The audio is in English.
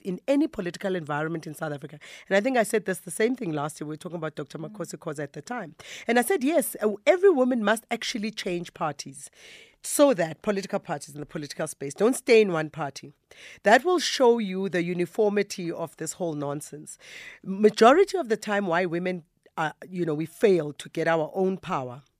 In any political environment in South Africa. And I think I said this the same thing last year. We were talking about Dr. Makosikoza mm-hmm. M- at the time. And I said, yes, every woman must actually change parties so that political parties in the political space don't stay in one party. That will show you the uniformity of this whole nonsense. Majority of the time, why women, are, you know, we fail to get our own power.